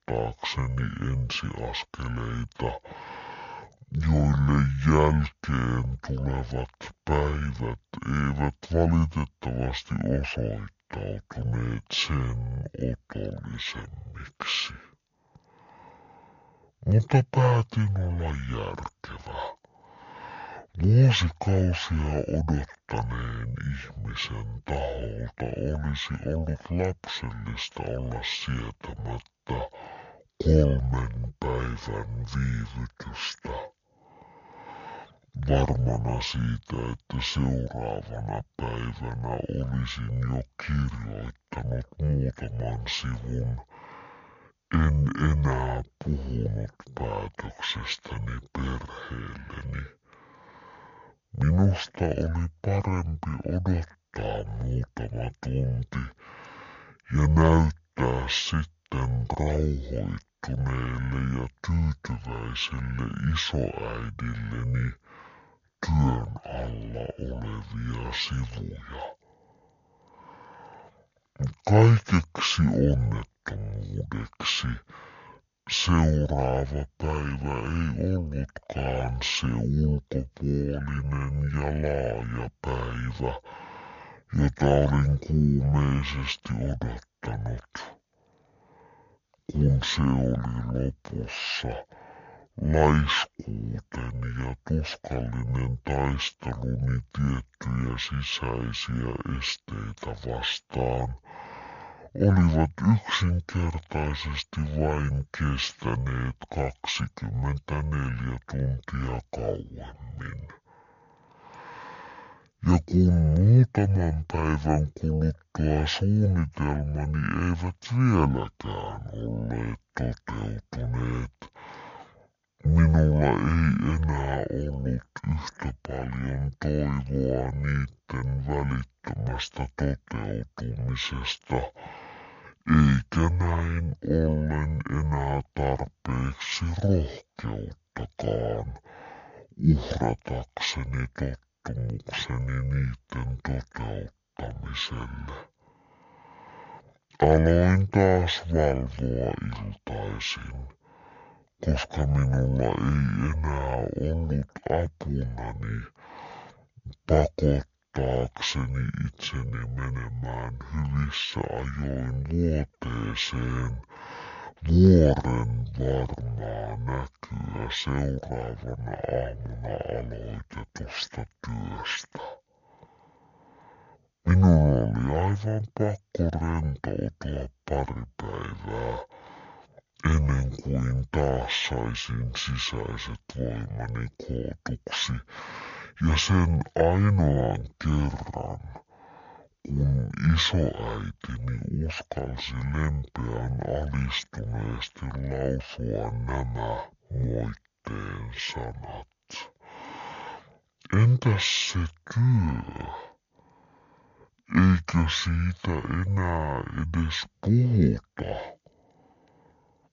ensiaskeleita, joille jälkeen tulevat päivät eivät valitettavasti osoittautuneet sen otollisemmiksi. Mutta päätin olla järkevä. Vuosikausia odottaneen ihmisen taholta olisi ollut lapsellista olla sietämättä kolmen päivän viivytystä. Varmana siitä, että seuraavana päivänä olisin jo kirjoittanut muutaman sivun, en enää puhunut päätöksestäni perheelleni. Minusta oli parempi odottaa muutama tunti ja näyttää sitten rauhoittuneelle ja tyytyväiselle isoäidilleni työn alla olevia sivuja. Kaikeksi onnettomuudeksi seuraava päivä ei ollutkaan se ulkopuolinen ja laaja päivä, jota olin kuumeisesti odottanut. Kun se oli lopussa, laiskuuteni ja tuskallinen taisteluni tiettyjä sisäisiä esteitä vastaan olivat yksinkertaisesti vain kestäneet 24 tuntia kauemmin. Ja kun muutaman päivän kuluttua suunnitelmani eivät vieläkään olleet toteutuneet, minulla ei enää ollut yhtä paljon toivoa niiden välittömästä toteutumisesta, eikä näin ollen enää tarpeeksi rohkeuttakaan uhratakseni tottumukseni niiden toteuttamiselle. Aloin taas valvoa iltaisin, koska minulla ei enää ollut apunani pakottaakseni itseni menemään hyvissä ajoin vuoteeseen vuoren varmaa näkyä seuraavana aamuna aloitetusta työstä. Minun oli aivan pakko rentoutua pari päivää ennen kuin taas saisin sisäiset voimani kootuksi, ja sen ainoan kerran, kun isoäitini uskalsi lempeän alistuneesti lausua nämä moitteen sanat. Entäs se työ? Eikö siitä enää edes puhuta?